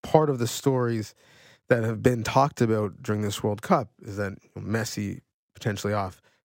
part of the stories that have been talked about during this World Cup is that Messi potentially off to